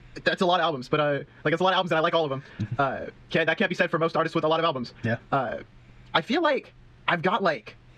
that's a lot of albums but uh, like it's a lot of albums and i like all of them mm-hmm. uh can't, that can't be said for most artists with a lot of albums yeah uh i feel like i've got like